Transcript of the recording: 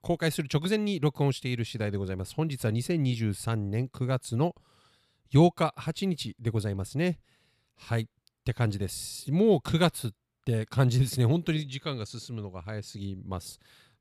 公開する直前に録音している次第でございます。本日は2023年9月の8日、8日でございますね。はい、って感じです。もう9月って感じですね。本当に時間が進むのが早すぎます